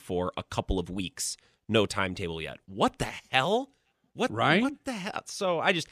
for a couple of weeks. No timetable yet. What the hell? What right? What the hell? So I just